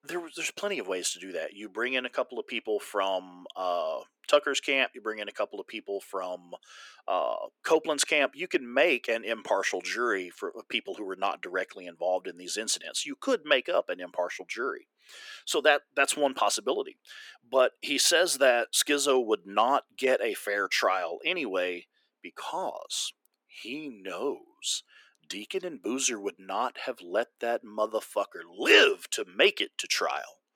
there was, there's plenty of ways to do that. You bring in a couple of people from uh, Tucker's camp, you bring in a couple of people from uh, Copeland's camp. You can make an impartial jury for people who were not directly involved in these incidents. You could make up an impartial jury. So that, that's one possibility. But he says that Schizo would not get a fair trial anyway. Because he knows Deacon and Boozer would not have let that motherfucker live to make it to trial.